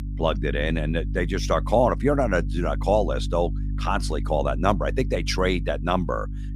plugged it in and they just start calling. If you're not on a do not call list, they'll constantly call that number. I think they trade that number.